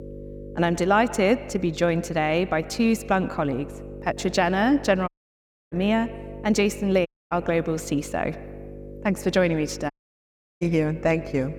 And I'm delighted to be joined today by two Splunk colleagues Petra Jenner, General EMEA, and Jason Lee, our global CISO. Thanks for joining me today. here. Thank you.